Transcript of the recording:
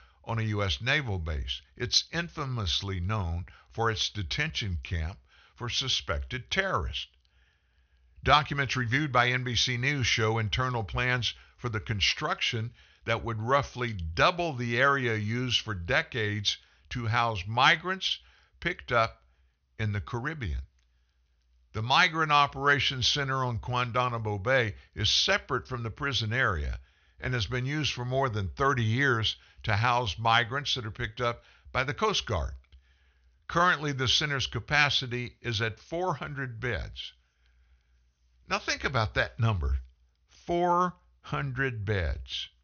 on a us naval base it's infamously known for its detention camp for suspected terrorists Documents reviewed by NBC News show internal plans for the construction that would roughly double the area used for decades to house migrants picked up in the Caribbean. The migrant operations center on Guantanamo Bay is separate from the prison area and has been used for more than 30 years to house migrants that are picked up by the Coast Guard. Currently, the center's capacity is at 400 beds. Now, think about that number 400 beds.